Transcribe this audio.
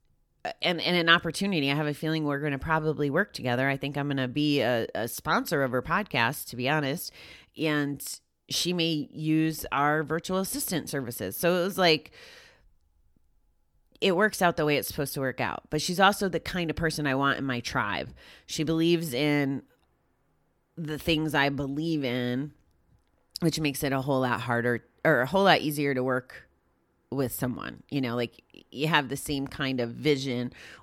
and and an opportunity. I have a feeling we're gonna probably work together. I think I'm gonna be a, a sponsor of her podcast, to be honest, and she may use our virtual assistant services. So it was like it works out the way it's supposed to work out. But she's also the kind of person I want in my tribe. She believes in the things I believe in, which makes it a whole lot harder or a whole lot easier to work with someone, you know, like you have the same kind of vision